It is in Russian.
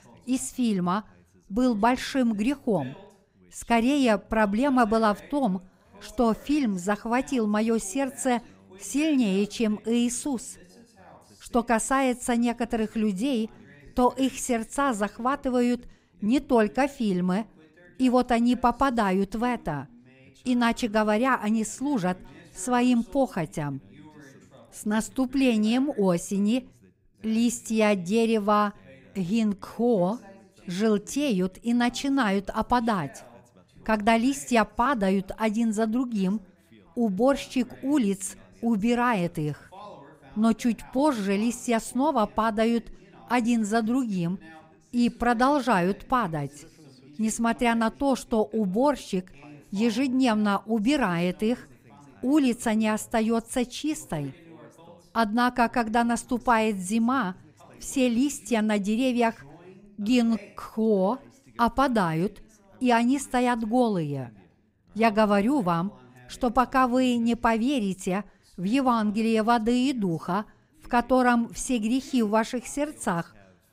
из фильма был большим грехом. Скорее проблема была в том, что фильм захватил мое сердце сильнее, чем Иисус. Что касается некоторых людей, то их сердца захватывают не только фильмы, и вот они попадают в это. Иначе говоря, они служат своим похотям. С наступлением осени листья дерева гингхо желтеют и начинают опадать. Когда листья падают один за другим, уборщик улиц убирает их. Но чуть позже листья снова падают один за другим и продолжают падать. Несмотря на то, что уборщик ежедневно убирает их, улица не остается чистой. Однако, когда наступает зима, все листья на деревьях Гингхо опадают – и они стоят голые. Я говорю вам, что пока вы не поверите в Евангелие воды и духа, в котором все грехи в ваших сердцах